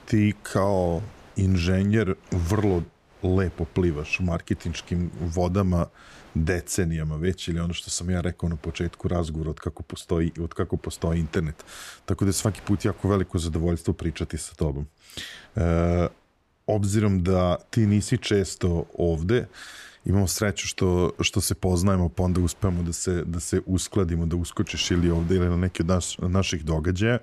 ti kao inženjer vrlo lepo plivaš u marketinškim vodama decenijama već ili ono što sam ja rekao na početku razgovora od kako postoji od kako postoji internet tako da je svaki put jako veliko zadovoljstvo pričati sa tobom uh e, obzirom da ti nisi često ovde imamo sreću što što se poznajemo pa onda uspemo da se da se uskladimo da uskočiš ili ovde ili na neke od naš, naših događaja